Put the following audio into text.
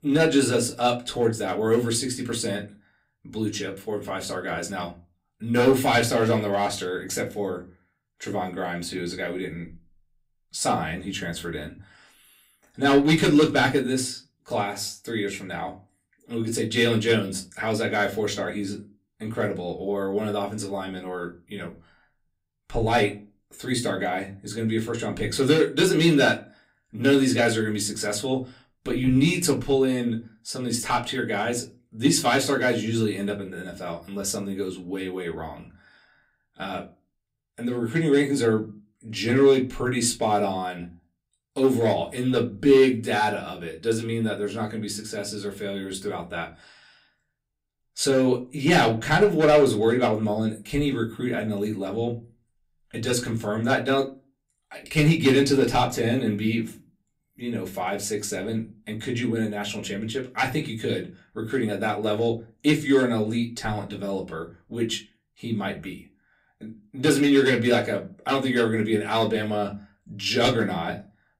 nudges us up towards that. We're over 60% blue chip, four and five star guys. Now, no five stars on the roster except for Trevon Grimes, who is a guy we didn't sign. He transferred in. Now, we could look back at this class three years from now and we could say, Jalen Jones, how's that guy? Four star? He's incredible. Or one of the offensive linemen, or, you know, polite. Three star guy is going to be a first round pick. So there doesn't mean that none of these guys are going to be successful, but you need to pull in some of these top tier guys. These five star guys usually end up in the NFL unless something goes way, way wrong. Uh, and the recruiting rankings are generally pretty spot on overall in the big data of it. Doesn't mean that there's not going to be successes or failures throughout that. So yeah, kind of what I was worried about with Mullen, can he recruit at an elite level? It does confirm that. Now, can he get into the top ten and be, you know, five, six, seven? And could you win a national championship? I think you could. Recruiting at that level, if you're an elite talent developer, which he might be, it doesn't mean you're going to be like a. I don't think you're ever going to be an Alabama juggernaut,